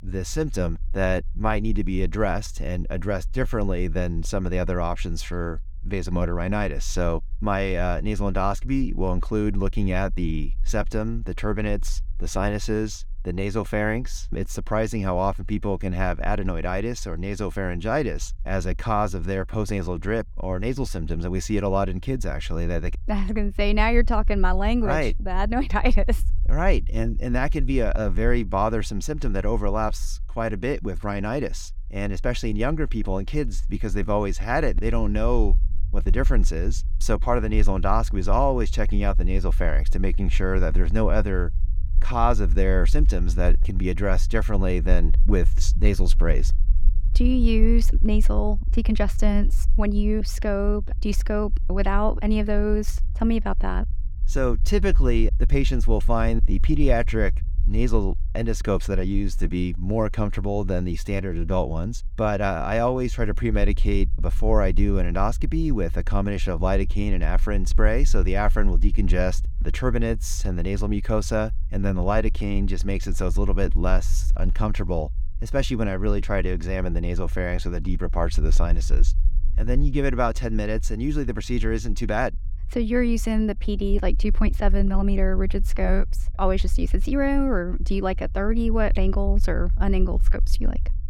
this symptom that might need to be addressed and addressed differently than some of the other options for vasomotor rhinitis. So my uh, nasal endoscopy will include looking at the septum, the turbinates, the sinuses. The nasopharynx. It's surprising how often people can have adenoiditis or nasopharyngitis as a cause of their postnasal drip or nasal symptoms, and we see it a lot in kids. Actually, that they... I was going to say. Now you're talking my language. Right. The adenoiditis. Right, and and that can be a, a very bothersome symptom that overlaps quite a bit with rhinitis, and especially in younger people and kids because they've always had it. They don't know what the difference is. So part of the nasal endoscopy is always checking out the nasopharynx to making sure that there's no other cause of their symptoms that can be addressed differently than with nasal sprays. Do you use nasal decongestants when you scope? Do you scope without any of those? Tell me about that. So typically the patients will find the pediatric nasal Endoscopes that I use to be more comfortable than the standard adult ones. But uh, I always try to pre medicate before I do an endoscopy with a combination of lidocaine and afrin spray. So the afrin will decongest the turbinates and the nasal mucosa. And then the lidocaine just makes it so it's a little bit less uncomfortable, especially when I really try to examine the nasal pharynx or the deeper parts of the sinuses. And then you give it about 10 minutes, and usually the procedure isn't too bad. So you're using the PD like 2.7 millimeter rigid scopes, always just use a zero or do you like a 30? What angles or unangled scopes do you like?